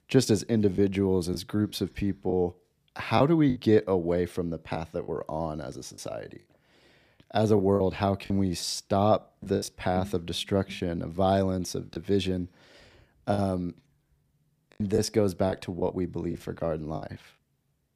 just as individuals as groups of people how do we get away from the path that we're on as a society as a world how can we stop this path of destruction of violence of division um and this goes back to what we believe for garden life